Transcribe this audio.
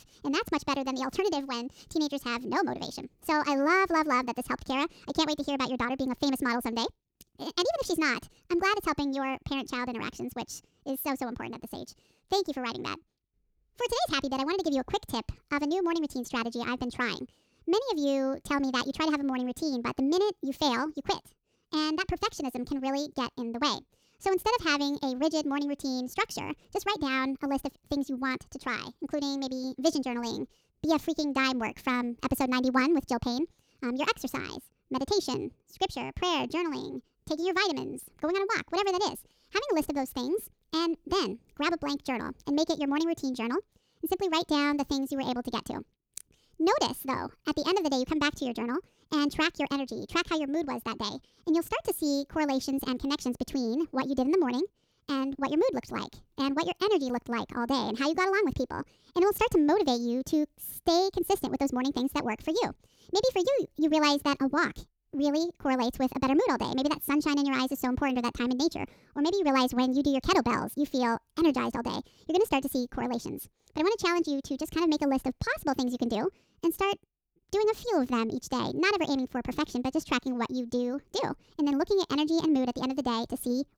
And that's much better than the alternative when teenagers have no motivation. So I love, love, love that this helped, Kara. I can't wait to hear about your daughter being a famous model someday. And even if she's not, I'm glad it's helping your parent child interactions, which is so, so important at this age. Thank you for writing that. For today's happy bit, I wanted to give you a quick tip of a new morning routine strategy I've been trying. Many of you tell me that you try to have a morning routine, but the minute you fail, you quit. And that perfectionism can really get in the way. So instead of having a rigid morning routine structure, just write down a list of things you want to try, including maybe vision journaling, be a freaking dime work from episode 91 with Jill Payne. Um, your exercise, meditation, scripture, prayer, journaling, taking your vitamins, going on a walk, whatever that is, having a list of those things, and then grab a blank journal and make it your morning routine journal and simply write down the things you were able to get to. Notice, though, at the end of the day, you come back to your journal and track your energy, track how your mood was that day. And you'll start to see correlations and connections between what you did in the morning and what your mood looked like and what your energy looked like all day and how you got along with people. And it will start to motivate you to stay consistent with those morning things that work for you. Maybe for you, you realize that a walk really correlates with a better mood all day. Maybe that sunshine in your eyes is so important or that time in nature. Or maybe you realize when you do your kettlebells, you feel. Energized all day, you're going to start to see correlations. But I want to challenge you to just kind of make a list of possible things you can do and start doing a few of them each day, not ever aiming for perfection, but just tracking what you do do. And then looking at energy and mood at the end of the day to see